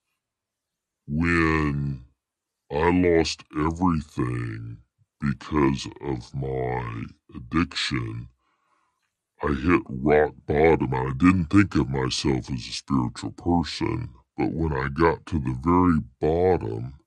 "When I lost everything because of my addiction." I hit rock bottom and I didn't think of myself as a spiritual person, but when I got to the very bottom,